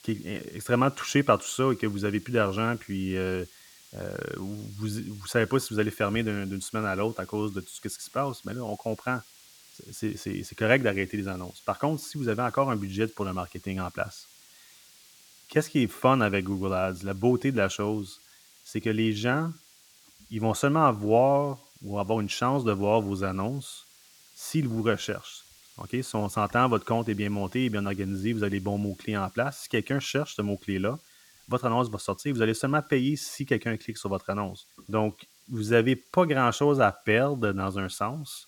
qui est extrêmement touché par tout ça et que vous n'avez plus d'argent, puis euh, euh, vous ne savez pas si vous allez fermer d'une semaine à l'autre à cause de tout ce qui se passe, mais là, on comprend. C'est, c'est, c'est correct d'arrêter les annonces. Par contre, si vous avez encore un budget pour le marketing en place, qu'est-ce qui est fun avec Google Ads? La beauté de la chose, c'est que les gens. Ils vont seulement avoir ou avoir une chance de voir vos annonces s'ils vous recherchent. Okay? Si on s'entend, votre compte est bien monté, bien organisé, vous avez les bons mots-clés en place. Si quelqu'un cherche ce mot-clé-là, votre annonce va sortir. Vous allez seulement payer si quelqu'un clique sur votre annonce. Donc, vous n'avez pas grand-chose à perdre dans un sens,